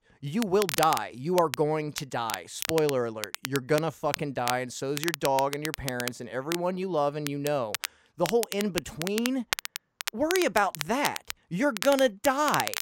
You will die. You are going to die. Spoiler alert. You're gonna fucking die, and so is your dog, and your parents, and everyone you love, and you know, the whole in between. Worry about that. You're gonna die.